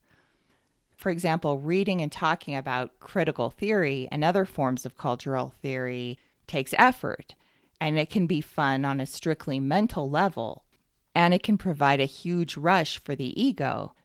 For example, reading and talking about critical theory and other forms of cultural theory takes effort and it can be fun on a strictly mental level and it can provide a huge rush for the ego